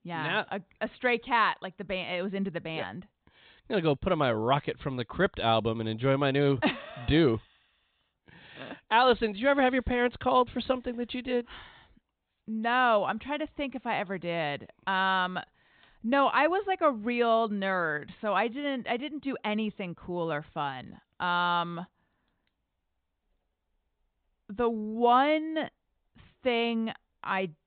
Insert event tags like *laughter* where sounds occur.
yeah now- a, a stray cat like the band it was into the band yeah. i'm gonna go put on my rocket from the crypt album and enjoy my new *laughs* do *laughs* allison did you ever have your parents called for something that you did no i'm trying to think if i ever did um no i was like a real nerd so i didn't i didn't do anything cool or fun um the one thing i